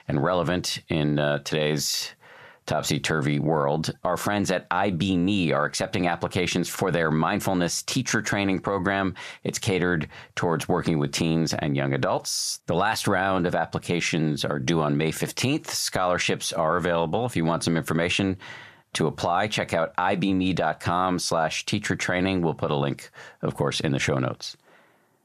and relevant in uh, today's topsy-turvy world our friends at ibm are accepting applications for their mindfulness teacher training program it's catered towards working with teens and young adults the last round of applications are due on may 15th scholarships are available if you want some information to apply check out ibme.com slash teacher training we'll put a link of course in the show notes